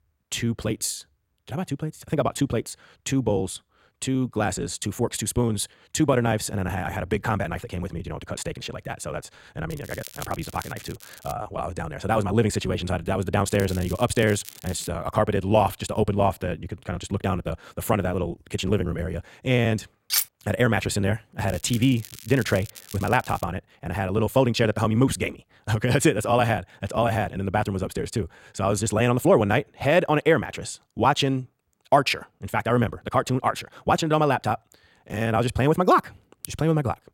two plates. Did I buy two plates? I think I bought two plates, two bowls, two glasses, two forks, two spoons two butter knives and then I had, I had a big combat knife that came with me, you know, to cut steak and shit like that. So that's, and I mean, I got, and I probably used a pocket knife too uh, while I was down there. So that was my living situation. So I had, that was the downstairs and then you go upstairs and it's uh, a carpeted loft, just an open loft that you could kind of just look down at the, the front of that little kitchen living room area. And I had an air mattress in there. I had a TV dinner tray with my laptop on it, and I had a little folding chair that the homie Moose gave me. Okay, that's it. That's all I had. That's all I had. And then the bathroom was upstairs too. So I was just laying on the floor one night, head on an air mattress, watching Archer. In fact, I remember the cartoon Archer, watching it on my laptop, and I was just playing with my Glock, just playing with my Glock,